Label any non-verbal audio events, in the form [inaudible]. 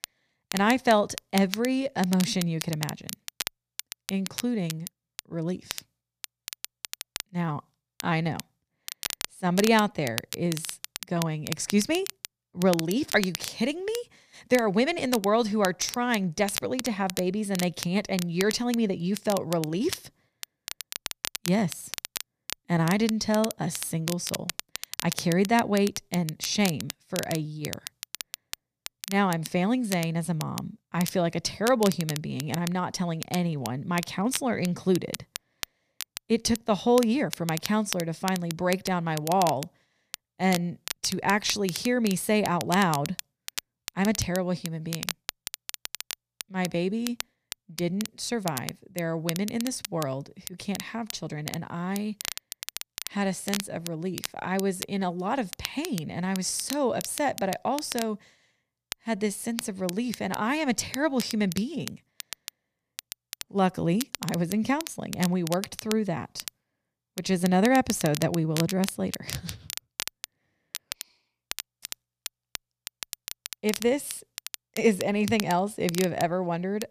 And I felt every emotion you could imagine, including relief. Now, I know somebody out there is going, Excuse me? Relief? Are you kidding me? There are women in the world who are trying desperately to have babies and they can't. And you're telling me that you felt relief? Yes. And I didn't tell a single soul. I carried that weight and shame for a year. Now I'm failing Zane as a mom. I feel like a terrible human being and I'm not telling anyone, my counselor included. It took the whole year for my counselor to finally break down my wall and to actually hear me say out loud. I'm a terrible human being. My baby didn't survive. There are women in this world who can't have children, and I had a sense of relief. I was in a lot of pain and I was so upset, but I also had this sense of relief, and I am a terrible human being. Luckily, I was in counseling and we worked through that, which is another episode that we will address later. [laughs] If this is anything else, if you have ever wondered